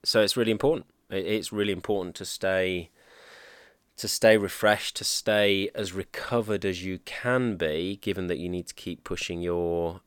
so it's really important. It's really important to stay, to stay refreshed, to stay as recovered as you can be, given that you need to keep pushing your,